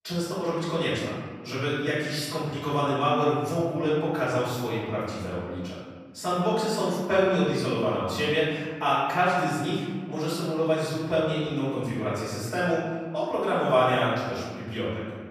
często może być konieczna, żeby jakiś skomplikowany malware w ogóle pokazał swoje prawdziwe oblicze. Sandboxy są w pełni odizolowane od siebie, a każdy z nich może symulować zupełnie inną konfigurację systemu, oprogramowania czy też bibliotek.